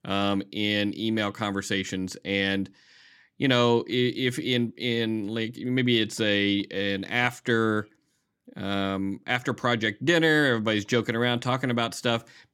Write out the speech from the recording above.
In email conversations, and you know, if in in like maybe it's a an after um, after project dinner, everybody's joking around, talking about stuff.